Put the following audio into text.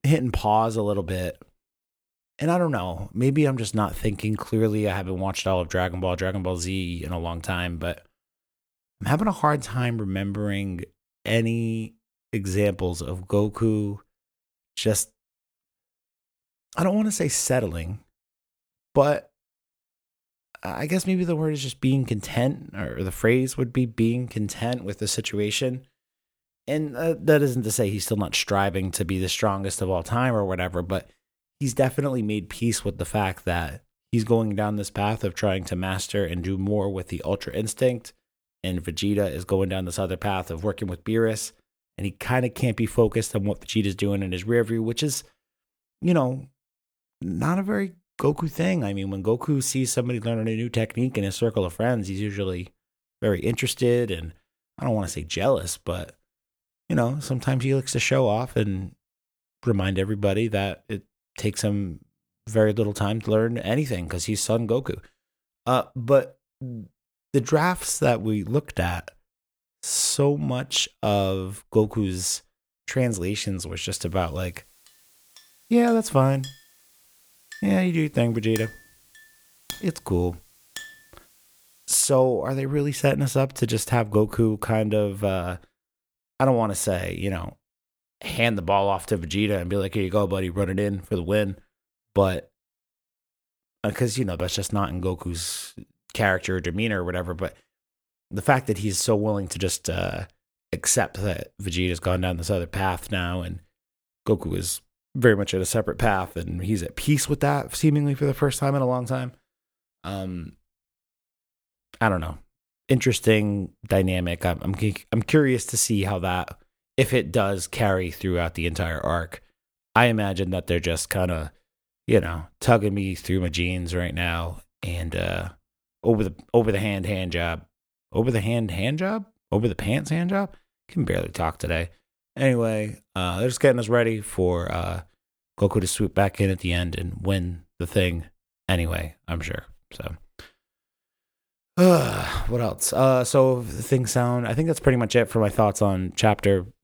hit and pause a little bit, and I don't know, maybe I'm just not thinking clearly. I haven't watched all of Dragon Ball, Dragon Ball Z in a long time, but. I'm having a hard time remembering any examples of Goku just, I don't wanna say settling, but I guess maybe the word is just being content, or the phrase would be being content with the situation. And uh, that isn't to say he's still not striving to be the strongest of all time or whatever, but he's definitely made peace with the fact that he's going down this path of trying to master and do more with the Ultra Instinct. And Vegeta is going down this other path of working with Beerus, and he kind of can't be focused on what is doing in his rear view, which is, you know, not a very Goku thing. I mean, when Goku sees somebody learning a new technique in his circle of friends, he's usually very interested and I don't want to say jealous, but you know, sometimes he likes to show off and remind everybody that it takes him very little time to learn anything because he's Son Goku. Uh, but the drafts that we looked at, so much of Goku's translations was just about like, yeah, that's fine. Yeah, you do your thing, Vegeta. It's cool. So, are they really setting us up to just have Goku kind of? uh I don't want to say, you know, hand the ball off to Vegeta and be like, here you go, buddy, run it in for the win. But because uh, you know, that's just not in Goku's character or demeanor or whatever, but the fact that he's so willing to just uh accept that Vegeta's gone down this other path now and Goku is very much at a separate path and he's at peace with that seemingly for the first time in a long time. Um I don't know. Interesting dynamic. I'm I'm, I'm curious to see how that if it does carry throughout the entire arc. I imagine that they're just kind of, you know, tugging me through my jeans right now and uh over the over the hand hand job over the hand hand job over the pants hand job can barely talk today anyway uh they're just getting us ready for uh goku to swoop back in at the end and win the thing anyway i'm sure so uh what else uh so the thing sound i think that's pretty much it for my thoughts on chapter